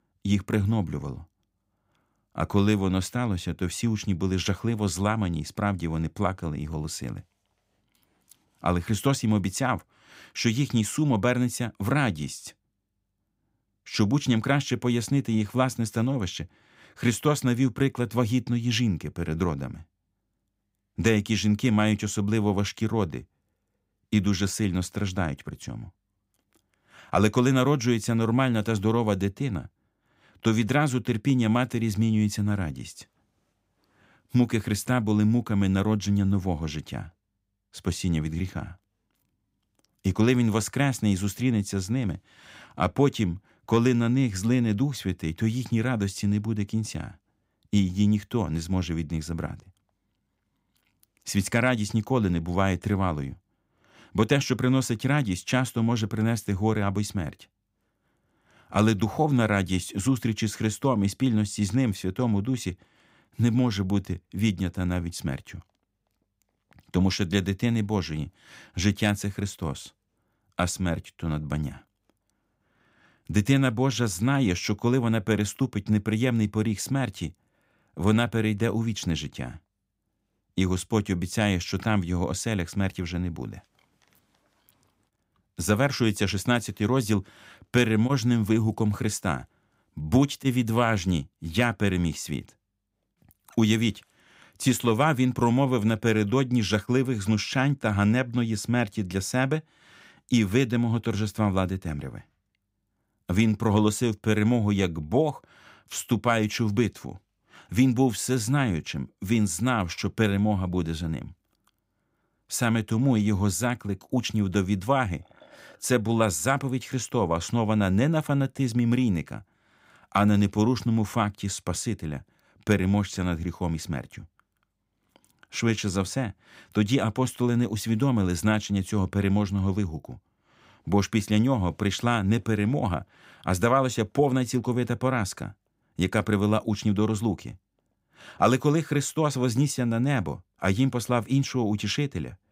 їх пригноблювало. А коли воно сталося, то всі учні були жахливо зламані, і справді вони плакали і голосили. Але Христос їм обіцяв, що їхній сум обернеться в радість. Щоб учням краще пояснити їх власне становище, Христос навів приклад вагітної жінки перед родами. Деякі жінки мають особливо важкі роди і дуже сильно страждають при цьому. Але коли народжується нормальна та здорова дитина, то відразу терпіння матері змінюється на радість. Муки Христа були муками народження нового життя, спасіння від гріха. І коли Він Воскресний і зустрінеться з ними, а потім. Коли на них злине Дух Святий, то їхній радості не буде кінця, і її ніхто не зможе від них забрати. Світська радість ніколи не буває тривалою, бо те, що приносить радість, часто може принести горе або й смерть. Але духовна радість зустрічі з Христом і спільності з Ним, в Святому Дусі, не може бути віднята навіть смертю. Тому що для дитини Божої життя це Христос, а смерть то надбання. Дитина Божа знає, що коли вона переступить неприємний поріг смерті, вона перейде у вічне життя, і Господь обіцяє, що там в його оселях смерті вже не буде. Завершується 16 розділ переможним вигуком Христа будьте відважні, я переміг світ. Уявіть, ці слова він промовив напередодні жахливих знущань та ганебної смерті для себе і видимого торжества влади темряви. Він проголосив перемогу як Бог, вступаючи в битву. Він був всезнаючим, він знав, що перемога буде за ним. Саме тому його заклик учнів до відваги це була заповідь Христова, основана не на фанатизмі мрійника, а на непорушному факті Спасителя, переможця над гріхом і смертю. Швидше за все, тоді апостоли не усвідомили значення цього переможного вигуку. Бо ж після нього прийшла не перемога, а здавалося повна і цілковита поразка, яка привела учнів до розлуки. Але коли Христос вознісся на небо, а їм послав іншого утішителя,